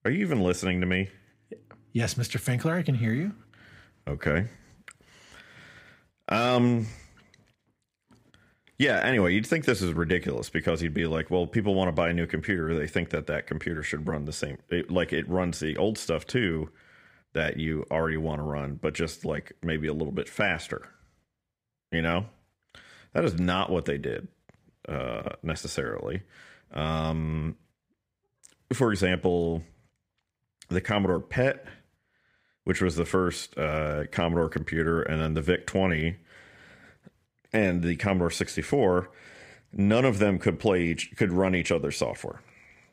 Are you even listening to me? Yes, Mr. Finkler. I can hear you, okay, um. Yeah, anyway, you'd think this is ridiculous because you'd be like, well, people want to buy a new computer. They think that that computer should run the same. It, like, it runs the old stuff too that you already want to run, but just like maybe a little bit faster. You know? That is not what they did, uh, necessarily. Um, for example, the Commodore PET, which was the first uh, Commodore computer, and then the VIC 20 and the commodore 64 none of them could play each could run each other's software